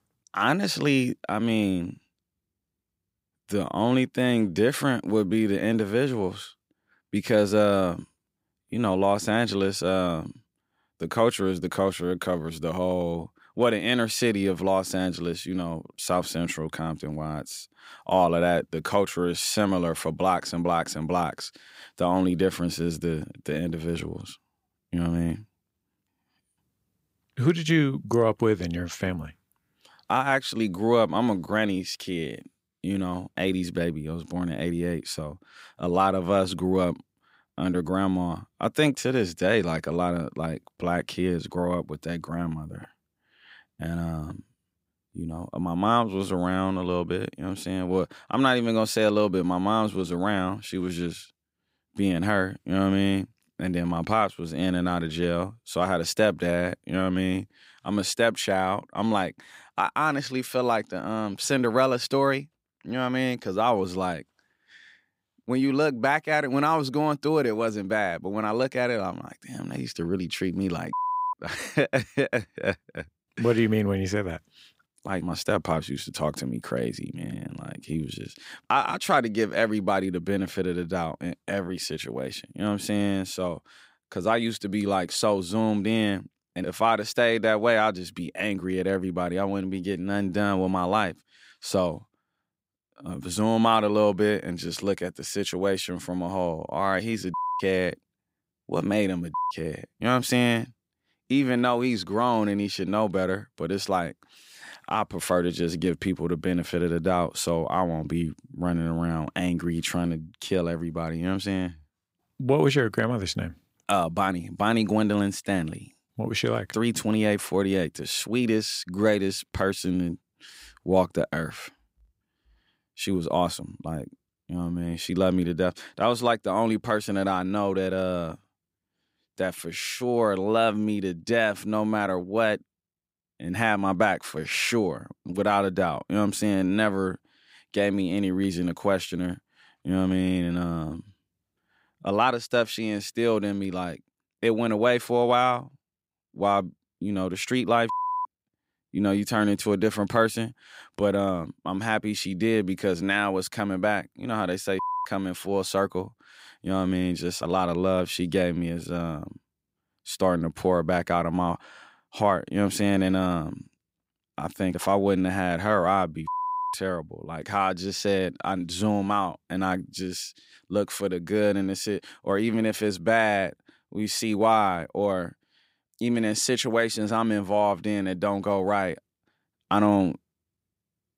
honestly i mean the only thing different would be the individuals because uh, you know los angeles uh, the culture is the culture it covers the whole what well, an inner city of los angeles you know south central compton watts all of that the culture is similar for blocks and blocks and blocks the only difference is the, the individuals you know what I mean, who did you grow up with in your family? I actually grew up, I'm a granny's kid, you know, eighties baby I was born in eighty eight so a lot of us grew up under grandma. I think to this day, like a lot of like black kids grow up with that grandmother, and um you know, my mom's was around a little bit, you know what I'm saying Well, I'm not even gonna say a little bit my mom's was around she was just being hurt, you know what I mean? And then my pops was in and out of jail. So I had a stepdad, you know what I mean? I'm a stepchild. I'm like, I honestly feel like the um Cinderella story, you know what I mean? Cause I was like, when you look back at it, when I was going through it, it wasn't bad. But when I look at it, I'm like, damn, they used to really treat me like. what do you mean when you say that? like my step pops used to talk to me crazy man like he was just I, I try to give everybody the benefit of the doubt in every situation you know what i'm saying so because i used to be like so zoomed in and if i'd have stayed that way i'd just be angry at everybody i wouldn't be getting nothing done with my life so uh, zoom out a little bit and just look at the situation from a whole all right he's a cat what made him a cat you know what i'm saying even though he's grown and he should know better but it's like I prefer to just give people the benefit of the doubt. So I won't be running around angry trying to kill everybody. You know what I'm saying? What was your grandmother's name? Uh, Bonnie. Bonnie Gwendolyn Stanley. What was she like? 32848. The sweetest, greatest person that walk the earth. She was awesome. Like, you know what I mean? She loved me to death. That was like the only person that I know that uh that for sure loved me to death no matter what. And had my back for sure, without a doubt. You know what I'm saying? Never gave me any reason to question her. You know what I mean? And um, a lot of stuff she instilled in me, like it went away for a while while, you know, the street life, you know, you turn into a different person. But um, I'm happy she did because now it's coming back. You know how they say coming full circle. You know what I mean? Just a lot of love she gave me is um, starting to pour back out of my. Heart, you know what I'm saying? And um, I think if I wouldn't have had her, I'd be f- terrible. Like how I just said, I zoom out and I just look for the good and the shit. Or even if it's bad, we see why. Or even in situations I'm involved in that don't go right, I don't